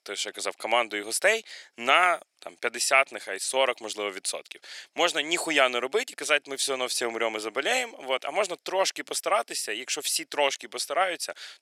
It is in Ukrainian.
що ще казав команду і гостей на 50, нехай 40, можливо, відсотків. Можна ніхуя не робити і казати, ми все одно все умремо і заболяємо. А можна трошки постаратися, і якщо всі трошки постараються,